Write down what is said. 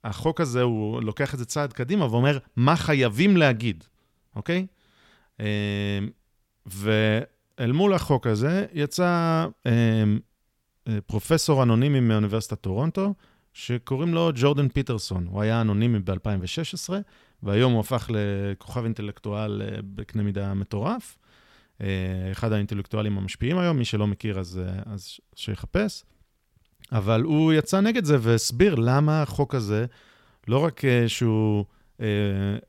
החוק הזה, הוא לוקח את זה צעד קדימה ואומר מה חייבים להגיד, okay? אוקיי? אה, ואל מול החוק הזה יצא אה, אה, פרופסור אנונימי מאוניברסיטת טורונטו, שקוראים לו ג'ורדן פיטרסון. הוא היה אנונימי ב-2016, והיום הוא הפך לכוכב אינטלקטואל אה, בקנה מידה מטורף. אחד האינטלקטואלים המשפיעים היום, מי שלא מכיר אז, אז ש, שיחפש, אבל הוא יצא נגד זה והסביר למה החוק הזה, לא רק שהוא